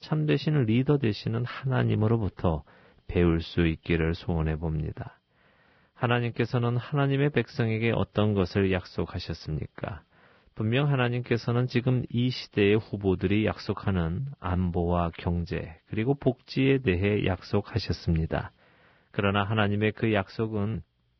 참되신 리더 되시는 하나님으로부터 배울 수 있기를 소원해 봅니다. 하나님께서는 하나님의 백성에게 어떤 것을 약속하셨습니까? 분명 하나님께서는 지금 이 시대의 후보들이 약속하는 안보와 경제 그리고 복지에 대해 약속하셨습니다. 그러나 하나님의 그 약속은